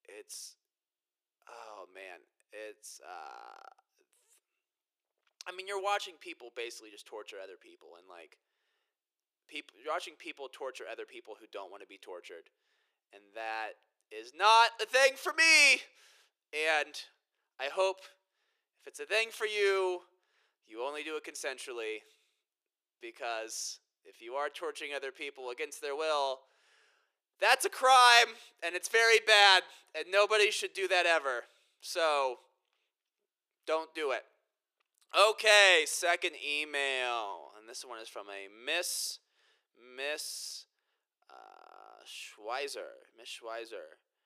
it's, oh man, it's uh, I mean, you're watching people basically just torture other people and like people you're watching people torture other people who don't want to be tortured. And that is not a thing for me. And I hope if it's a thing for you, you only do it consensually because if you are torturing other people against their will, that's a crime and it's very bad and nobody should do that ever. so don't do it. okay, second email, and this one is from a miss miss uh, schweizer, miss schweizer.